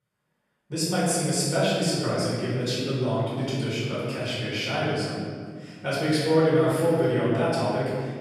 This might seem especially surprising given that she belonged to the tradition of Kashmir Shaivism. As we explored in our full video on that topic,